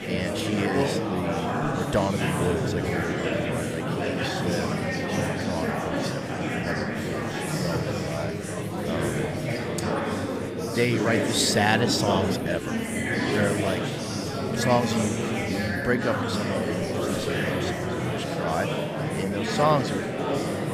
And she is the, or Donovan Woods, like another buddy of mine, like he's um, from Toronto, but he's like another really well known guy. Um, they write the saddest songs ever they're like songs you you break up with someone and you just listen to those songs and you just cry and those songs are